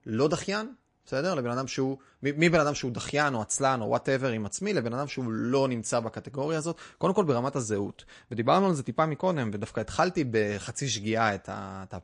לא דחיין, לבן אדם שהוא, מי בן אדם שהוא דחיין או עצלן או וואטאבר עם עצמי, לבן אדם שהוא לא נמצא בקטגוריה הזאת, קודם כל ברמת הזהות. ודיברנו על זה טיפה מקודם, ודווקא התחלתי בחצי שגיאה את, את